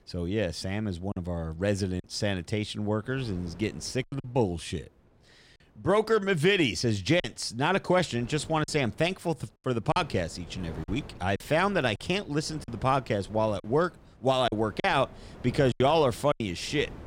so yeah sam is one of our resident sanitation workers and is getting sick of the bullshit Broker Mavidi says, gents, not a question. Just want to say I'm thankful th- for the podcast each and every week. I found that I can't listen to the podcast while at work, while I work out because y'all are funny as shit.